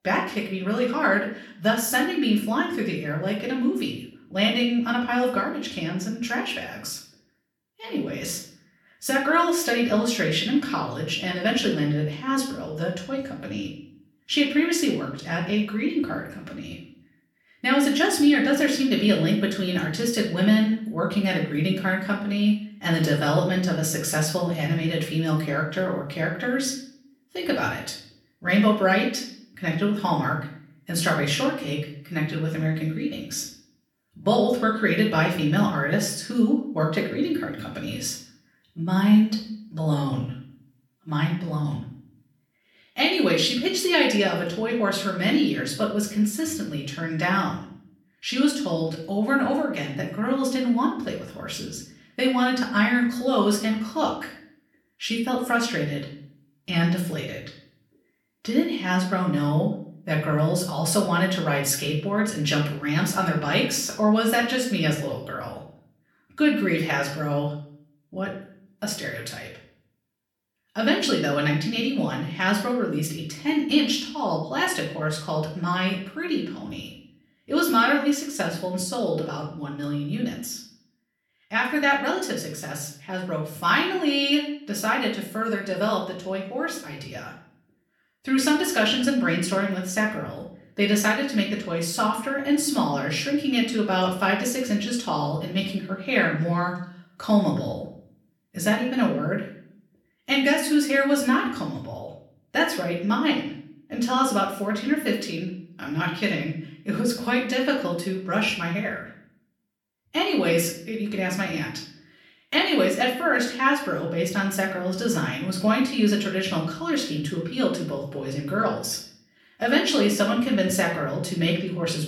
back kick me really hard, thus sending me flying through the air like in a movie, landing on a pile of garbage cans and trash bags. Anyways, Zach Earle studied illustration in college and eventually landed at Hasbro, the toy company. She had previously worked at a greeting card company. Now, is it just me or does there seem to be a link between artistic women working at a greeting card company and the development of a successful animated female character or characters? Think about it Rainbow Bright, connected with Hallmark, and Strawberry Shortcake, connected with American Greetings. Both were created by female artists who worked at greeting card companies. Mind blown. Mind blown. Anyway, she pitched the idea of a toy horse for many years, but was consistently turned down. She was told over and over again that girls didn't want to play with horses. They wanted to iron clothes and cook. She felt frustrated and deflated. Didn't Hasbro know that girls also wanted to ride skateboards and jump ramps on their bikes, or was that just Mia's little girl? Good grief, Hasbro. What? a stereotype. Eventually though, in 1981, Hasbro released a 10-inch tall plastic horse called My Pretty Pony. It was moderately successful and sold about 1 million units. After that relative success, Hasbro finally decided to further develop the toy horse idea. Through some discussions and brainstorming with Sacral, they decided to make the toy softer and smaller, shrinking it to about 5 to 6 inches tall and making her hair more combable. Is that even a word? And guess whose hair was not combable? That's right, mine. Until I was about 14 or 15, I'm not kidding, it was quite difficult to brush my hair. Anyways, if you can ask my aunt. Anyways, at first, Hasbro, based on Saccharol's design, was going to use a traditional color scheme to appeal to both boys and girls. Eventually, someone convinced Saccharol to make the horses